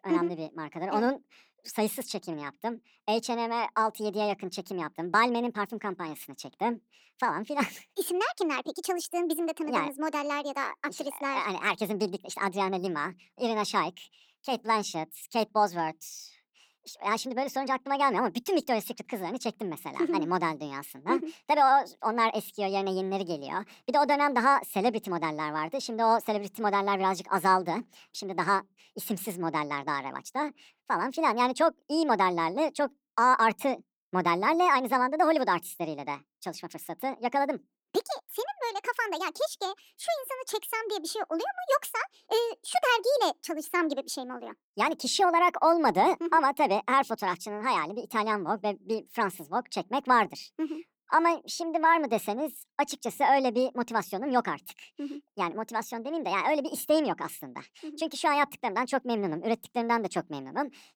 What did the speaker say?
önemli hı hı. bir markadır, evet. onun sayısız çekimini yaptım. H&M'e 6-7'ye yakın çekim yaptım. Balmen'in parfüm kampanyasını çektim falan filan. İsimler kimler peki? Çalıştığın bizim de tanıdığımız yani, modeller ya da aktrisler. Yani işte, herkesin bildikleri işte Adriana Lima, Irina Shayk, Kate Blanchett, Kate Bosworth ya yani şimdi böyle sorunca aklıma gelmiyor ama bütün Victoria's Secret kızlarını çektim mesela hani model dünyasında. Tabii o onlar eskiyor yerine yenileri geliyor. Bir de o dönem daha celebrity modeller vardı. Şimdi o celebrity modeller birazcık azaldı. Şimdi daha isimsiz modeller daha revaçta falan filan. Yani çok iyi modellerle çok A artı modellerle aynı zamanda da Hollywood artistleriyle de. Çalışma fırsatı yakaladım. Peki senin böyle kafanda ya keşke şu insanı çeksem diye bir şey oluyor mu? Yoksa e, şu dergiyle çalışsam gibi bir şey mi oluyor? Yani kişi olarak olmadı Hı-hı. ama tabii her fotoğrafçının hayali bir İtalyan Vogue ve bir Fransız Vogue çekmek vardır. Hı-hı. Ama şimdi var mı deseniz açıkçası öyle bir motivasyonum yok artık. Hı hı. Yani motivasyon demeyeyim de yani öyle bir isteğim yok aslında. Çünkü şu an yaptıklarımdan çok memnunum. Ürettiklerimden de çok memnunum.